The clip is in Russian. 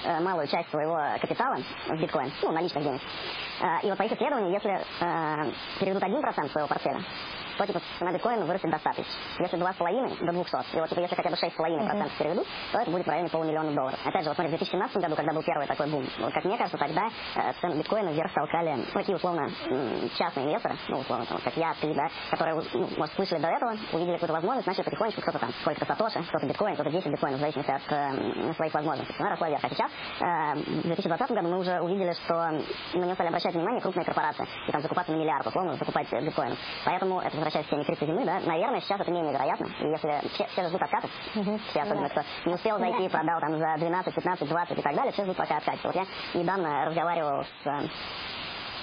малую часть своего капитала в bitcoin ну наличных денег Uh, и вот по их исследованию, если uh, переведут 1% своего портфеля, то типа, цена биткоина вырастет до 100 тысяч. Если 2,5% до 200%, и вот, типа, если хотя бы 6,5% mm-hmm. процентов переведут, то это будет в районе полумиллиона долларов. Опять же, вот смотри, в 2017 году, когда был первый такой бум, вот как мне кажется, тогда цену биткоина вверх толкали ну, такие, условно, частные инвесторы, ну, условно, там вот как я, ты, да, которые ну, может, слышали до этого, увидели какую-то возможность, начали потихонечку, кто-то там, сколько-то Сатоши, кто-то биткоин, кто-то 10 биткоинов, в зависимости от своих возможностей. Цена, Росла вверх. А сейчас, э, в 2020 году, мы уже увидели, что на нее стали обращать внимание крупные корпорации и там закупаться на миллиард, условно, закупать э, биткоинов. Поэтому, это, возвращаясь к теме криптозимы, да, наверное, сейчас это менее вероятно. И если все, все же ждут отката, mm-hmm. все особенно, ну, да. кто не успел <с- зайти, <с- продал там, за 12, 15, 20 и так далее, все ждут пока откатится. Вот я недавно разговаривал с